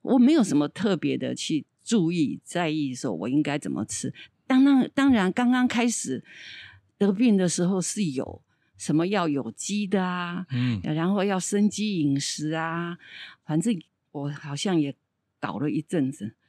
我没有什么特别的去注意在意说我应该怎么吃。当当当然，刚刚开始得病的时候是有什么要有机的啊？嗯，然后要生机饮食啊，反正我好像也。搞了一阵子